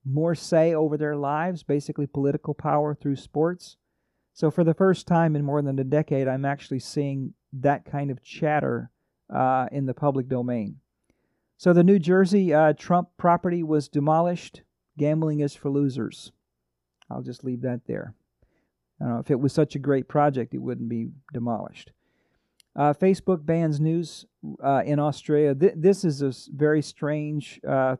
more say over their lives, basically political power through sports. So for the first time in more than a decade, I'm actually seeing that kind of chatter. In the public domain, so the New Jersey uh, Trump property was demolished. Gambling is for losers. I'll just leave that there. I don't know if it was such a great project, it wouldn't be demolished. Uh, Facebook bans news uh, in Australia. This is a very strange uh,